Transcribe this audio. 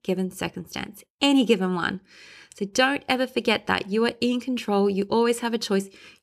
given circumstance, any given one. So don't ever forget that you are in control. You always have a choice.